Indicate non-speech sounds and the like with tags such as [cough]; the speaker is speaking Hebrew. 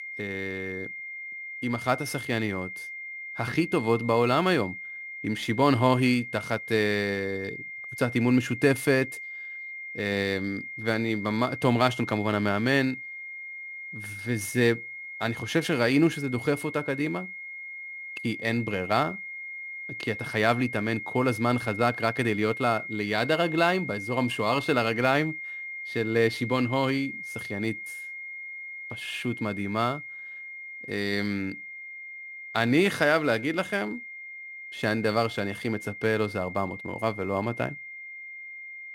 [אח] עם אחת השחייניות הכי טובות בעולם היום, עם שיבון הוהי תחת [אח] קבוצת אימון משותפת, Um, ואני, תום רשטון כמובן המאמן, וזה, אני חושב שראינו שזה דוחף אותה קדימה, כי אין ברירה, כי אתה חייב להתאמן כל הזמן חזק רק כדי להיות לה, ליד הרגליים, באזור המשוער של הרגליים, של שיבון הוי, שחיינית פשוט מדהימה. Um, אני חייב להגיד לכם, שאין דבר שאני הכי מצפה לו לא זה 400 מעורב ולא 200.